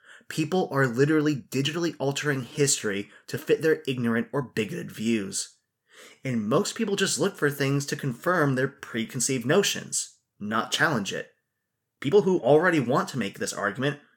People are literally digitally altering history to fit their ignorant or bigoted views. And most people just look for things to confirm their preconceived notions, not challenge it. People who already want to make this argument